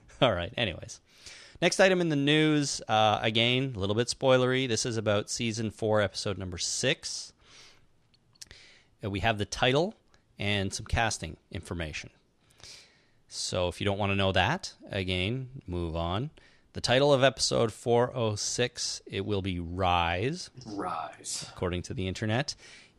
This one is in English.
right. Anyways next item in the news uh, again a little bit spoilery this is about season four episode number six we have the title and some casting information so if you don't want to know that again move on the title of episode 406 it will be rise rise according to the internet